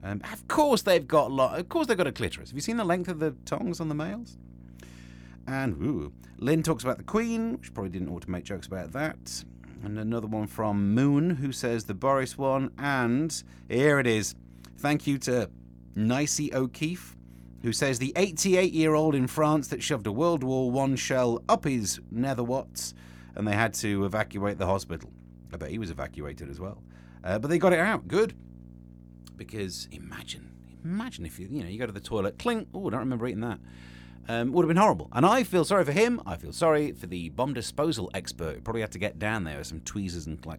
um, of course they've got a lot of course they've got a clitoris have you seen the length of the tongues on the males and ooh, lynn talks about the queen which probably didn't want to make jokes about that and another one from moon who says the boris one and here it is thank you to nicey o'keefe, who says the 88-year-old in france that shoved a world war i shell up his netherwatts, and they had to evacuate the hospital. i bet he was evacuated as well. Uh, but they got it out. good. because imagine, imagine if you, you know, you go to the toilet, clink. oh, i don't remember eating that. Um, it would have been horrible. and i feel sorry for him. i feel sorry for the bomb disposal expert who probably had to get down there with some tweezers and